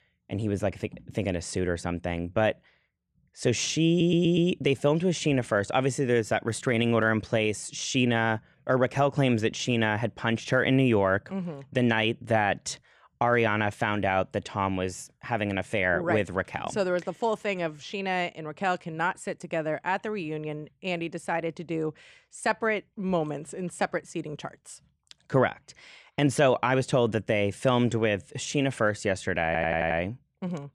and he was like th- thinking a suit or something. but so she, they filmed with Sheena first. Obviously, there's that restraining order in place. Sheena or Raquel claims that Sheena had punched her in New York mm-hmm. the night that Ariana found out that Tom was having an affair right. with Raquel. So there was the full thing of Sheena and Raquel cannot sit together at the reunion. Andy decided to do separate moments in separate seating charts. Correct. And so I was told that they filmed with Sheena first yesterday.